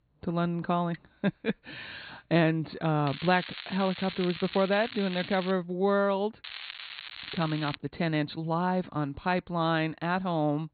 to London calling. and uh, Black helicopter was before that, doing their cover of World, coming off the 10-inch, live on pipeline at home.